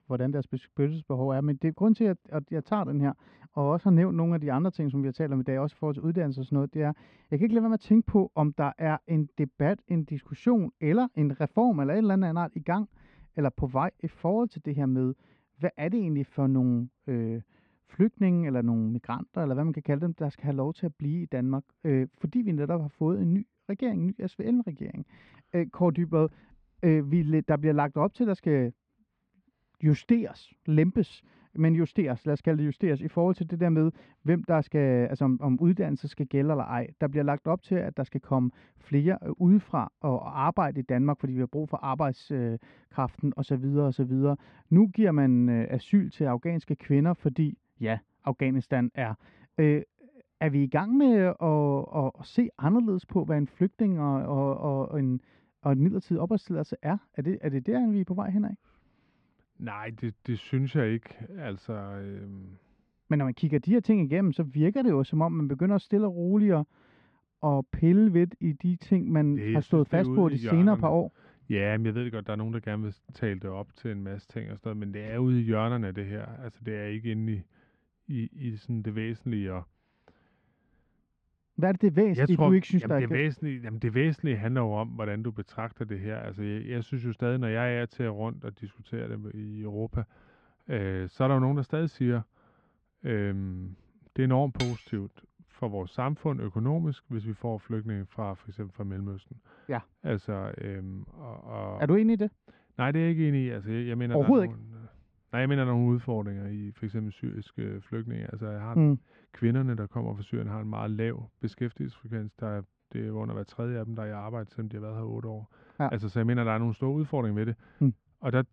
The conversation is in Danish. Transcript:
hvordan deres beskyttelsesbehov er. Men det er grund til, at jeg, at jeg tager den her, og også har nævnt nogle af de andre ting, som vi har talt om i dag, også for at til uddannelse og sådan noget, det er, jeg kan ikke lade være med at tænke på, om der er en debat, en diskussion eller en reform eller et eller andet, andet, andet i gang, eller på vej i forhold til det her med, hvad er det egentlig for nogle... Øh, flygtninge eller nogle migranter, eller hvad man kan kalde dem, der skal have lov til at blive i Danmark, øh, fordi vi netop har fået en ny regering, en ny SVN-regering. Øh, kort øh, vi, Der bliver lagt op til, at der skal justeres, lempes, men justeres, lad os kalde det justeres i forhold til det der med, hvem der skal, altså om, om uddannelse skal gælde eller ej. Der bliver lagt op til, at der skal komme flere udefra og arbejde i Danmark, fordi vi har brug for arbejdskraften osv. osv. Nu giver man asyl til afghanske kvinder, fordi Ja, Afghanistan er. Øh, er vi i gang med at, at, at se anderledes på, hvad en flygtning og, og, og en midlertidig og en oprigtsledelse er? Er det er det, der, vi er på vej henad? Nej, det, det synes jeg ikke. Altså, øh... Men når man kigger de her ting igennem, så virker det jo som om, man begynder at stille og roligere og pille ved i de ting, man det, har stået synes, fast det på de i senere hjørnen. par år. Ja, men jeg ved det godt, der er nogen, der gerne vil tale det op til en masse ting og sådan men det er ude i hjørnerne det her. Altså, det er ikke inde i. I, i, sådan det væsentlige. Og... Hvad er det, væsentlige, jeg tror, du ikke synes, jamen, er det ikke? væsentlige, jamen det væsentlige handler jo om, hvordan du betragter det her. Altså, jeg, jeg synes jo stadig, når jeg er til at rundt og diskutere det i Europa, øh, så er der jo nogen, der stadig siger, øh, det er enormt positivt for vores samfund økonomisk, hvis vi får flygtninge fra for eksempel fra Mellemøsten. Ja. Altså, øh, og, og... Er du enig i det? Nej, det er jeg ikke enig i. Altså, jeg, jeg mener, Overhovedet der er nogen... ikke? Nej, jeg mener, der er nogle udfordringer i for eksempel syriske flygtninge. Altså, jeg har en, mm. kvinderne, der kommer fra Syrien, har en meget lav beskæftigelsesfrekvens. Der er, det er under hver tredje af dem, der er i arbejde, selvom de har været her otte år. Ja. Altså, så jeg mener, der er nogle store udfordringer ved det. Mm. Og der,